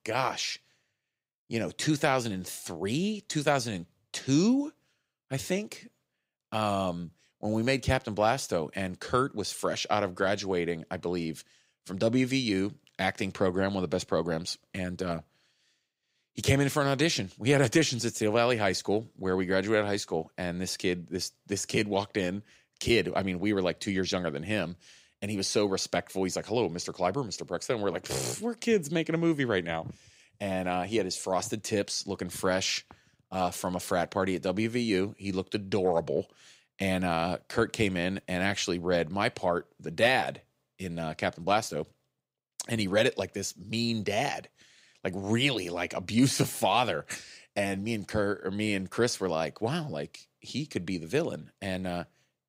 gosh you know 2003 2002 i think um when we made Captain Blasto and Kurt was fresh out of graduating, I believe from WVU acting program, one of the best programs, and uh, he came in for an audition. We had auditions at Seal Valley High School, where we graduated high school. And this kid, this this kid walked in. Kid, I mean, we were like two years younger than him, and he was so respectful. He's like, "Hello, Mr. Kleiber, Mr. Bruxell, and We're like, "We're kids making a movie right now." And uh, he had his frosted tips, looking fresh uh, from a frat party at WVU. He looked adorable and uh, kurt came in and actually read my part the dad in uh, captain blasto and he read it like this mean dad like really like abusive father and me and kurt or me and chris were like wow like he could be the villain and uh,